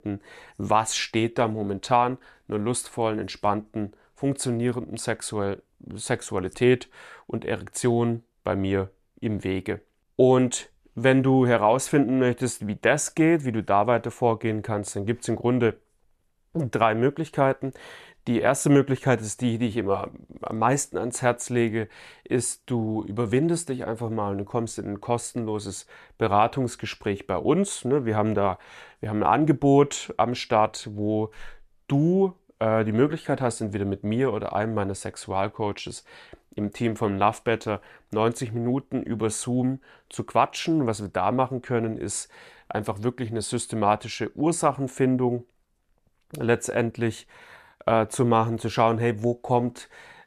was steht da momentan einer lustvollen, entspannten, funktionierenden Sexuell- Sexualität und Erektion bei mir im Wege. Und wenn du herausfinden möchtest, wie das geht, wie du da weiter vorgehen kannst, dann gibt es im Grunde Drei Möglichkeiten. Die erste Möglichkeit ist die, die ich immer am meisten ans Herz lege, ist, du überwindest dich einfach mal und du kommst in ein kostenloses Beratungsgespräch bei uns. Wir haben da, wir haben ein Angebot am Start, wo du die Möglichkeit hast, entweder mit mir oder einem meiner Sexualcoaches im Team von Love Better 90 Minuten über Zoom zu quatschen. Was wir da machen können, ist einfach wirklich eine systematische Ursachenfindung letztendlich äh, zu machen, zu schauen, hey, wo kommt äh,